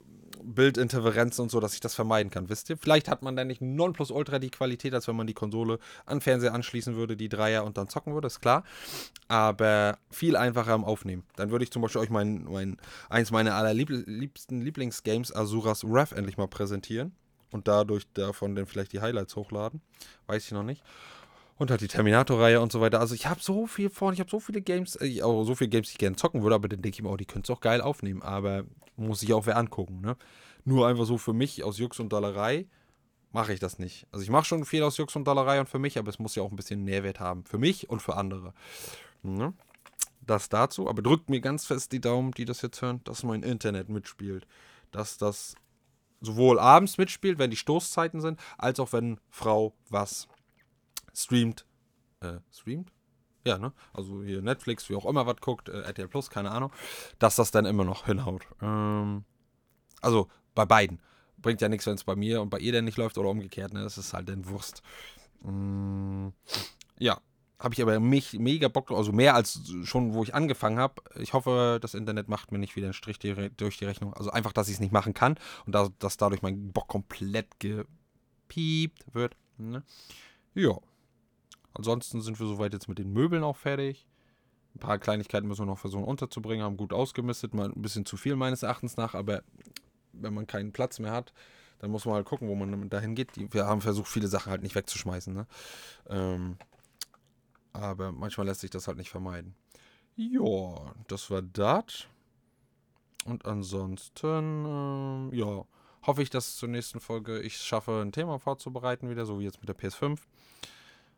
Bildinterferenzen und so, dass ich das vermeiden kann, wisst ihr? Vielleicht hat man da nicht non-plus Ultra die Qualität, als wenn man die Konsole an den Fernseher anschließen würde, die Dreier und dann zocken würde, ist klar. Aber viel einfacher am Aufnehmen. Dann würde ich zum Beispiel euch meinen, mein, eins meiner allerliebsten Lieblingsgames, Azuras Rev, endlich mal präsentieren. Und dadurch davon dann vielleicht die Highlights hochladen. Weiß ich noch nicht. Und halt die Terminator-Reihe und so weiter. Also, ich habe so viel vor, ich habe so viele Games, auch also so viele Games, die ich gerne zocken würde, aber dann denke ich mir, oh, die könnt auch geil aufnehmen, aber muss ich auch wer angucken, ne? nur einfach so für mich aus Jux und Dallerei mache ich das nicht. Also ich mache schon viel aus Jux und Dallerei und für mich, aber es muss ja auch ein bisschen Nährwert haben, für mich und für andere. Ne? Das dazu, aber drückt mir ganz fest die Daumen, die das jetzt hören, dass man im Internet mitspielt. Dass das sowohl abends mitspielt, wenn die Stoßzeiten sind, als auch wenn Frau was streamt. Äh, streamt? Ja, ne? Also hier Netflix, wie auch immer, was guckt, RTL äh, Plus, keine Ahnung. Dass das dann immer noch hinhaut. Ähm, also bei beiden. Bringt ja nichts, wenn es bei mir und bei ihr denn nicht läuft oder umgekehrt. Ne? Das ist halt ein Wurst. Mm. Ja, habe ich aber mich mega Bock, also mehr als schon, wo ich angefangen habe. Ich hoffe, das Internet macht mir nicht wieder einen Strich die Re- durch die Rechnung. Also einfach, dass ich es nicht machen kann und da, dass dadurch mein Bock komplett gepiept wird. Ne? Ja, ansonsten sind wir soweit jetzt mit den Möbeln auch fertig. Ein paar Kleinigkeiten müssen wir noch versuchen unterzubringen. Haben gut ausgemistet. Mal ein bisschen zu viel meines Erachtens nach, aber wenn man keinen Platz mehr hat, dann muss man mal halt gucken, wo man dahin geht. Wir haben versucht, viele Sachen halt nicht wegzuschmeißen. Ne? Ähm, aber manchmal lässt sich das halt nicht vermeiden. Ja, das war das. Und ansonsten, äh, ja, hoffe ich, dass zur nächsten Folge es schaffe, ein Thema vorzubereiten, wieder so wie jetzt mit der PS5.